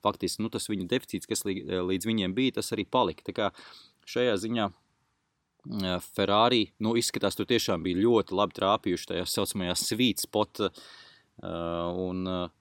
faktiski nu, tas viņa deficīts, kas līdz viņiem bija, tas arī palika. Šajā ziņā Ferrari nu, izskatās, ka tie tiešām bija ļoti labi trāpījuši tajā saucamajā saktas pota un